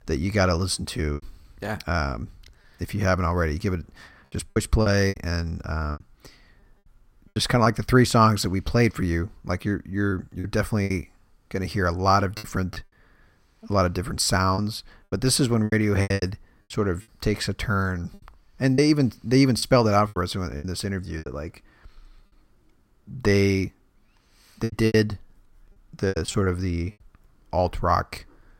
that you gotta listen to yeah um, if you haven't already give it just push play and um, just kind of like the three songs that we played for you like you're, you're you're definitely gonna hear a lot of different a lot of different sounds but this is when Radiohead sort of takes a turn and they even they even spelled it out for us in this interview that like they they did the sort of the alt rock